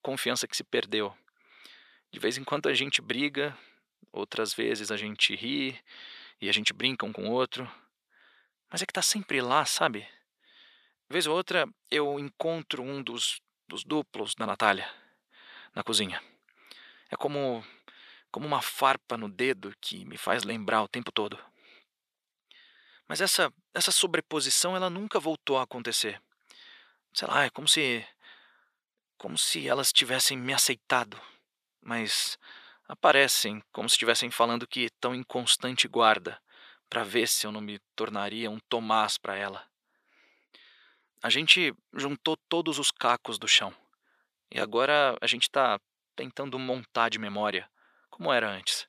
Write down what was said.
confiança que se perdeu. De vez em quando a gente briga, outras vezes a gente ri, e a gente brinca um com o outro. Mas é que tá sempre lá, sabe? De vez ou outra eu encontro um dos. Dos duplos da Natália, na cozinha. É como. como uma farpa no dedo que me faz lembrar o tempo todo. Mas essa essa sobreposição ela nunca voltou a acontecer. Sei lá, é como se. como se elas tivessem me aceitado, mas aparecem como se estivessem falando que tão inconstante guarda, para ver se eu não me tornaria um Tomás para ela. A gente juntou todos os cacos do chão. E agora a gente tá tentando montar de memória, como era antes.